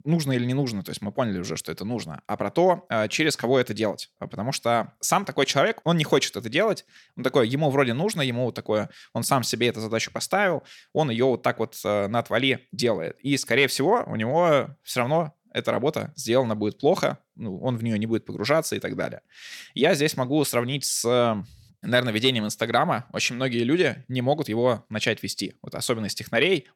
нужно или не нужно, то есть мы поняли уже, что это нужно, а про то, через кого это делать. Потому что сам такой человек, он не хочет это делать. Он такой, ему вроде нужно, ему вот такое, он сам себе эту задачу поставил, он ее вот так вот на отвали делает. И, скорее всего, у него все равно эта работа сделана будет плохо, он в нее не будет погружаться и так далее. Я здесь могу сравнить с... Наверное, ведением Инстаграма очень многие люди не могут его начать вести, вот особенно из технарей.